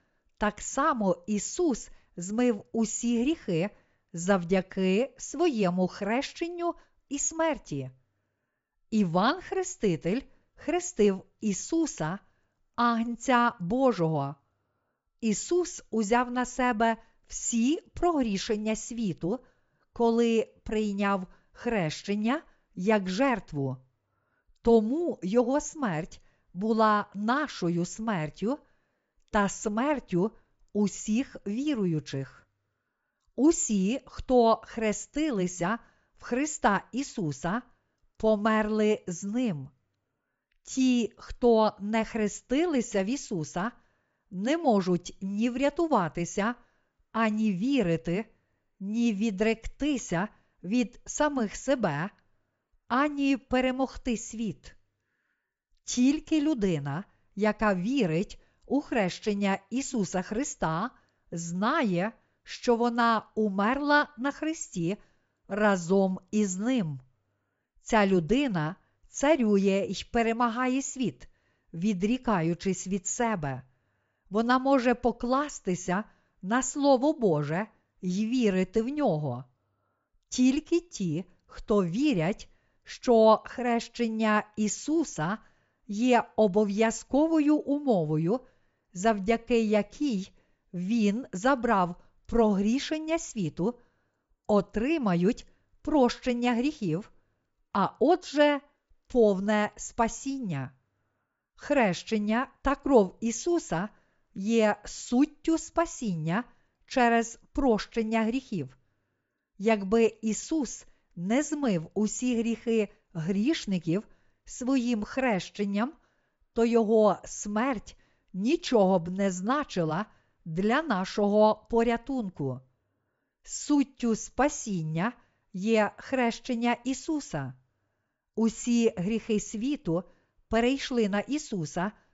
так само Ісус змив усі гріхи завдяки своєму хрещенню і смерті. Іван Хреститель хрестив Ісуса, агнця Божого. Ісус узяв на себе всі прогрішення світу, коли Прийняв хрещення як жертву, тому Його смерть була нашою смертю та смертю усіх віруючих. Усі, хто хрестилися в Христа Ісуса, померли з Ним. Ті, хто не хрестилися в Ісуса, не можуть ні врятуватися, ані вірити, ні відректися. Від самих себе ані перемогти світ. Тільки людина, яка вірить у хрещення Ісуса Христа, знає, що вона умерла на хресті разом із ним. Ця людина царює й перемагає світ, відрікаючись від себе. Вона може покластися на Слово Боже й вірити в нього. Тільки ті, хто вірять, що хрещення Ісуса є обов'язковою умовою, завдяки якій Він забрав прогрішення світу, отримають прощення гріхів, а отже, повне спасіння. Хрещення та кров Ісуса є суттю спасіння через прощення гріхів. Якби Ісус не змив усі гріхи грішників своїм хрещенням, то Його смерть нічого б не значила для нашого порятунку. Суттю Спасіння є хрещення Ісуса. Усі гріхи світу перейшли на Ісуса,